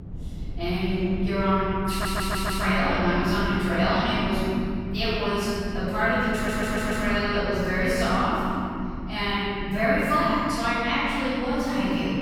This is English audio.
and you you're on a trail. And I was on a trail, and it was it was the part of the trail that was very soft and very flat. So I actually was hiking.